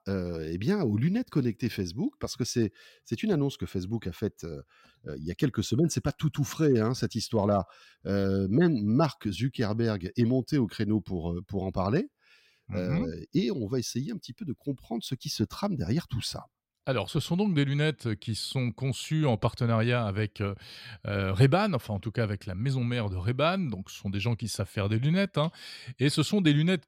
euh, eh bien aux lunettes connectées Facebook parce que c'est c'est une annonce que Facebook a faite euh, il y a quelques semaines, c'est pas tout tout frais hein, cette histoire là. Euh, même Mark Zuckerberg est monté au créneau pour pour en parler mm-hmm. euh, et on va essayer un petit peu de comprendre ce qui se trame derrière tout ça. Alors, ce sont donc des lunettes qui sont conçues en partenariat avec euh, Reban, enfin, en tout cas avec la maison mère de Reban. Donc, ce sont des gens qui savent faire des lunettes. Hein, et ce sont des